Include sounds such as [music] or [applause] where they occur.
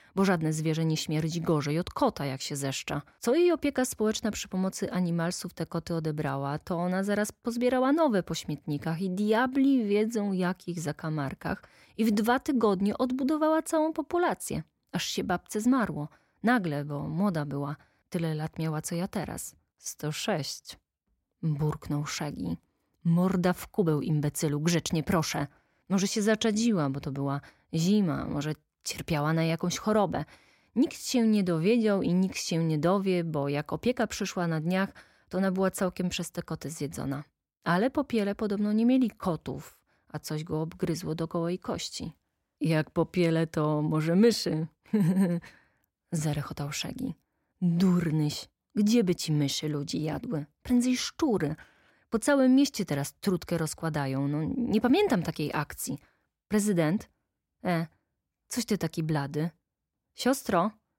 bo żadne zwierzę nie śmierdzi gorzej od kota, jak się zeszcza. Co jej opieka społeczna przy pomocy animalsów te koty odebrała, to ona zaraz pozbierała nowe po śmietnikach i diabli wiedzą jakich za kamarkach, i w dwa tygodnie odbudowała całą populację. Aż się babce zmarło. Nagle, bo młoda była tyle lat miała co ja teraz. 106! Burknął Szegi. Morda w kubeł, imbecylu, grzecznie proszę. Może się zaczadziła, bo to była zima, może cierpiała na jakąś chorobę. Nikt się nie dowiedział i nikt się nie dowie, bo jak opieka przyszła na dniach, to ona była całkiem przez te koty zjedzona. Ale popiele podobno nie mieli kotów, a coś go obgryzło do koło kości. Jak popiele, to może myszy. [laughs] Zarechotał Szegi. Durnyś, gdzie by ci myszy ludzi jadły? Prędzej szczury. Po całym mieście teraz trutkę rozkładają. No, nie pamiętam takiej akcji. Prezydent? Eh. Coś ty taki blady? Siostro?